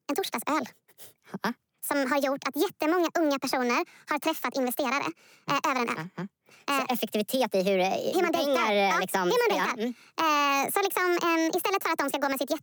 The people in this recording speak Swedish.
en torsdagsöl. Ha. Som har gjort att jättemånga unga personer har träffat investerare ha. över en öl. Ha. Ha. Så effektivitet i hur pengar... Hur man, man dejtar. Liksom ja, mm. Så liksom en, istället för att de ska gå med sitt